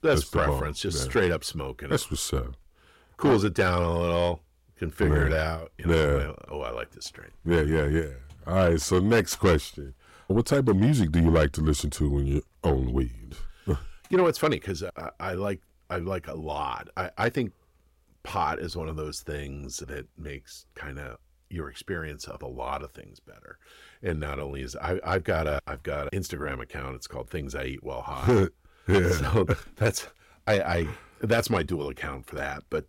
that's, that's the preference bone. just yeah. straight up smoking it. that's what's so Cools pot. it down a little can figure yeah. it out you know, yeah. I, oh i like this drink yeah yeah yeah all right so next question what type of music do you like to listen to when you own on weed you know it's funny because I, I like i like a lot I, I think pot is one of those things that it makes kind of your experience of a lot of things better and not only is I, I've got a I've got an Instagram account. It's called Things I Eat Well High, yeah. so that's I, I that's my dual account for that. But